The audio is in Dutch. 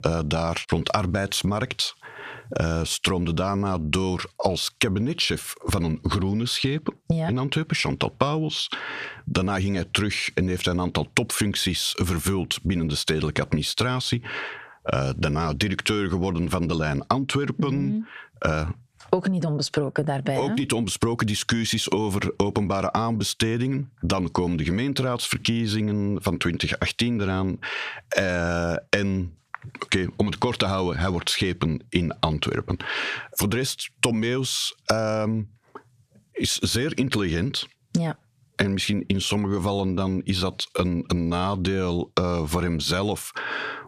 uh, daar rond arbeidsmarkt. Uh, stroomde daarna door als kabinetchef van een groene schepen ja. in Antwerpen, Chantal Pauwels. Daarna ging hij terug en heeft een aantal topfuncties vervuld binnen de stedelijke administratie. Uh, daarna directeur geworden van de lijn Antwerpen. Mm-hmm. Uh, ook niet onbesproken daarbij. Ook hè? niet onbesproken discussies over openbare aanbestedingen. Dan komen de gemeenteraadsverkiezingen van 2018 eraan. Uh, en om het kort te houden, hij wordt schepen in Antwerpen. Voor de rest, Tom Meus um, is zeer intelligent. Ja. En misschien in sommige gevallen dan is dat een, een nadeel uh, voor hemzelf.